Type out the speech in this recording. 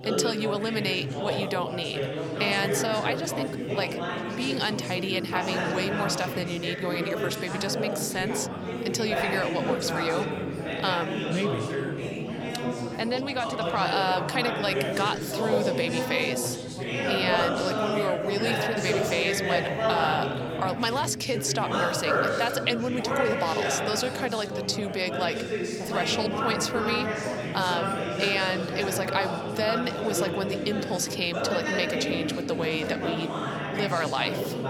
until you eliminate what you don't need. And so I just think like being untidy and having way more stuff than you need going into your first baby just makes sense until you figure out what works for you. Um, Maybe. And then we got to the pro uh, kind of like got through the baby phase and like when we were really through the baby phase when uh our my last kids stopped nursing like that's and when we took away the bottles those are kind of like the two big like threshold points for me um and it was like i then it was like when the impulse came to like make a change with the way that we live our life